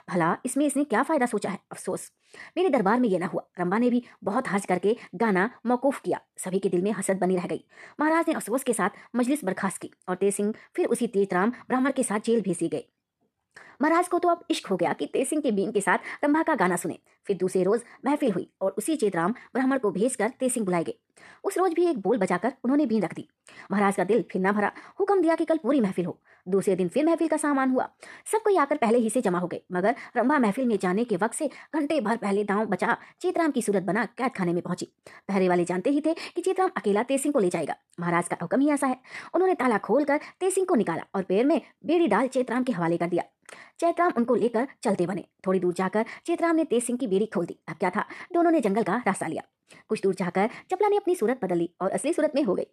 भला इसमें इसने क्या फायदा सोचा है अफसोस मेरे दरबार में यह ना हुआ रंबा ने भी बहुत हर्ज करके गाना मौकूफ किया सभी के दिल में हसद बनी रह गई महाराज ने अफसोस के साथ मजलिस बर्खास्त की और तेज सिंह फिर उसी तीर्थ राम ब्राह्मण के साथ जेल भेजे गए महाराज को तो अब इश्क हो गया कि तेज सिंह के बीन के साथ रंभा का गाना सुने फिर दूसरे रोज महफिल हुई और उसी चेतराम ब्राह्मण को भेज कर तेज सिंह बुलाए गए उस रोज भी एक बोल बजाकर उन्होंने बीन रख दी महाराज का दिल फिर न भरा हुक्म दिया कि कल पूरी महफिल हो दूसरे दिन फिर महफिल का सामान हुआ सब कोई आकर पहले ही से जमा हो गए मगर रंभा महफिल में जाने के वक्त से घंटे भर पहले दांव बचा चेतराम की सूरत बना कैद खाने में पहुंची पहरे वाले जानते ही थे कि चेतराम अकेला तेज सिंह को ले जाएगा महाराज का हुक्म ही ऐसा है उन्होंने ताला खोलकर तेजसिंह को निकाला और पैर में बेड़ी डाल चैत्राम के हवाले कर दिया चैत्राम उनको लेकर चलते बने थोड़ी दूर जाकर चैत्राम ने तेजसिंह की बेड़ी खोल दी अब क्या था दोनों ने जंगल का रास्ता लिया कुछ दूर जाकर चपला ने अपनी सूरत बदल ली और असली सूरत में हो गई